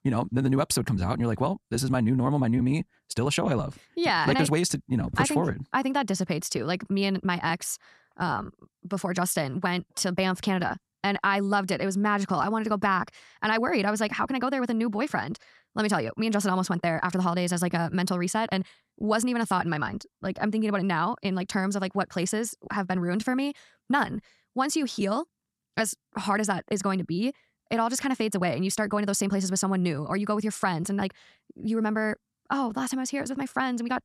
you know, then the new episode comes out and you're like, well, this is my new normal, my new me, still a show I love. yeah, like there's I, ways to, you know, push I think, forward. I think that dissipates too. Like me and my ex um before Justin went to Banff, Canada. And I loved it. It was magical. I wanted to go back. And I worried. I was like, how can I go there with a new boyfriend? Let me tell you. Me and Justin almost went there after the holidays as like a mental reset and wasn't even a thought in my mind. Like I'm thinking about it now in like terms of like what places have been ruined for me? None. Once you heal, as hard as that is going to be, it all just kind of fades away and you start going to those same places with someone new or you go with your friends and like you remember, oh, the last time I was here it was with my friends and we got